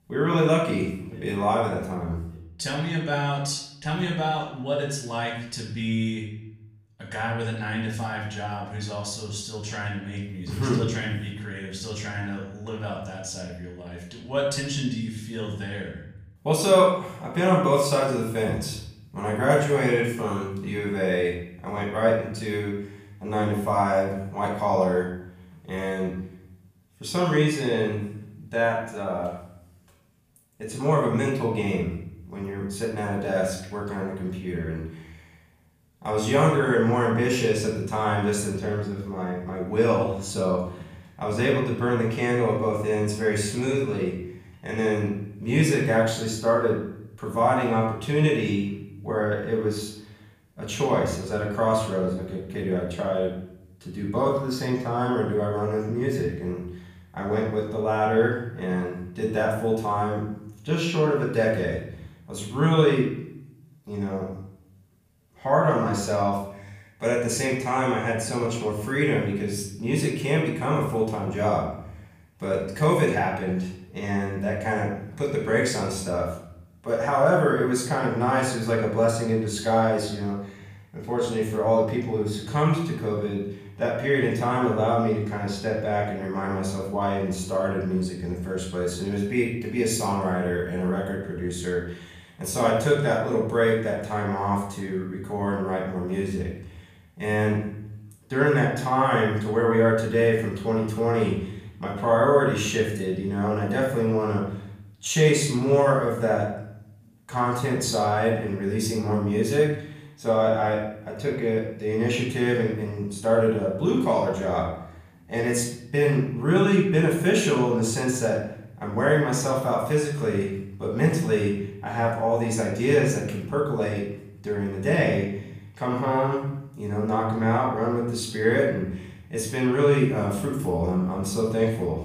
we we're really lucky to yeah. be alive at that time. Tell me about tell me about what it's like to be a guy with a nine to five job who's also still trying to make music, still trying to be creative, still trying to live out that side of your life. What tension do you feel there? well so i've been on both sides of the fence when i graduated from the u of a i went right into a nine to five white collar and for some reason that uh, it's more of a mental game when you're sitting at a desk working on a computer and i was younger and more ambitious at the time just in terms of my, my will so i was able to burn the candle at both ends very smoothly and then music actually started providing opportunity where it was a choice. I was at a crossroads. Like, okay, okay, do I try to do both at the same time or do I run with music? And I went with the latter and did that full time just short of a decade. I was really, you know, hard on myself, but at the same time I had so much more freedom because music can become a full time job. But COVID happened and that kind of Put the brakes on stuff, but however, it was kind of nice. It was like a blessing in disguise, you know. Unfortunately, for all the people who succumbed to COVID, that period in time allowed me to kind of step back and remind myself why I even started music in the first place. And it was be to be a songwriter and a record producer, and so I took that little break, that time off, to record and write more music. And during that time, to where we are today, from 2020, my priorities shifted, you know, and I definitely want to chase more of that content side and releasing more music, so I I, I took a, the initiative and, and started a blue-collar job, and it's been really beneficial in the sense that I'm wearing myself out physically, but mentally, I have all these ideas that can percolate during the day, come home, you know, knock them out, run with the spirit, and it's been really uh, fruitful and I'm, I'm so thankful